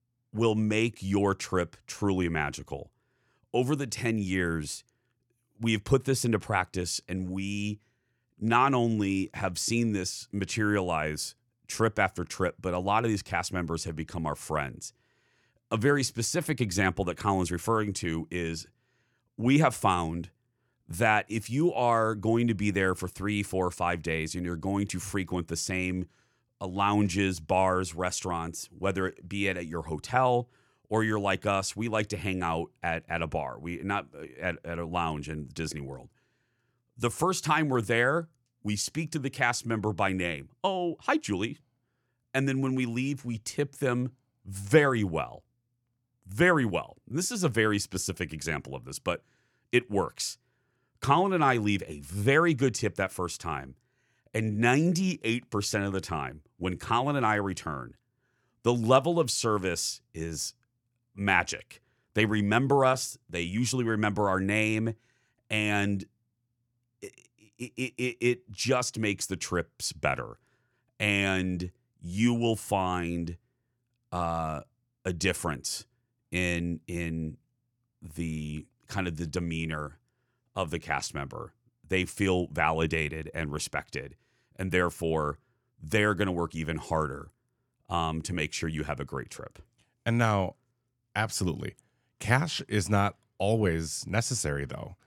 will make your trip truly magical. Over the 10 years, we have put this into practice and we not only have seen this materialize trip after trip, but a lot of these cast members have become our friends. A very specific example that Colin's referring to is we have found that if you are going to be there for three, four or five days and you're going to frequent the same uh, lounges, bars, restaurants, whether it be it at, at your hotel or you're like us, we like to hang out at, at a bar. We not at, at a lounge in Disney World. The first time we're there, we speak to the cast member by name. Oh, hi Julie. And then when we leave, we tip them very well. Very well. And this is a very specific example of this, but it works. Colin and I leave a very good tip that first time, and 98% of the time when Colin and I return, the level of service is magic. They remember us, they usually remember our name, and it, it, it just makes the trips better and you will find uh, a difference in, in the kind of the demeanor of the cast member. They feel validated and respected and therefore they're going to work even harder um, to make sure you have a great trip. And now absolutely cash is not, Always necessary though.